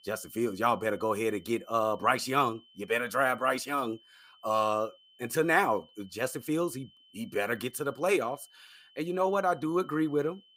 Justin Fields, y'all better go ahead and get uh Bryce Young. You better drive Bryce Young. Uh, until now, Justin Fields, he he better get to the playoffs and you know what i do agree with him